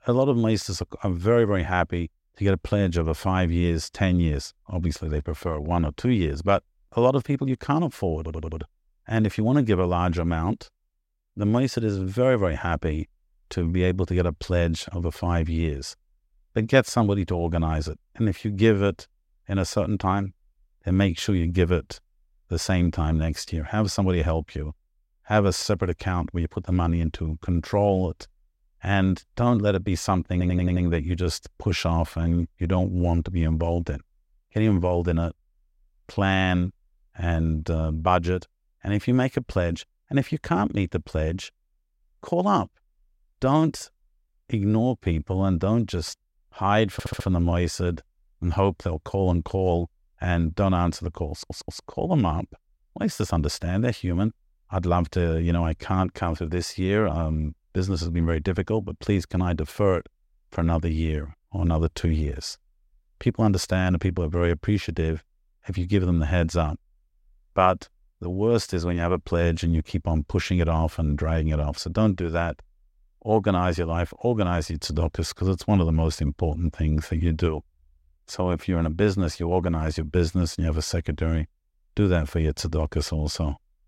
a lot of maces are very, very happy to get a pledge over five years, ten years. obviously, they prefer one or two years, but a lot of people you can't afford. and if you want to give a large amount, the mace is very, very happy to be able to get a pledge over five years. Then get somebody to organize it. And if you give it in a certain time, then make sure you give it the same time next year. Have somebody help you. Have a separate account where you put the money into, control it. And don't let it be something that you just push off and you don't want to be involved in. Get involved in it, plan and uh, budget. And if you make a pledge, and if you can't meet the pledge, call up. Don't ignore people and don't just. Hide from the Moist and hope they'll call and call and don't answer the calls. Call them up. Oisters understand they're human. I'd love to, you know, I can't come through this year. Um, business has been very difficult, but please can I defer it for another year or another two years? People understand and people are very appreciative if you give them the heads up. But the worst is when you have a pledge and you keep on pushing it off and dragging it off. So don't do that. Organize your life, organize your Tadakas, because it's one of the most important things that you do. So, if you're in a business, you organize your business and you have a secretary. Do that for your Tadakas also.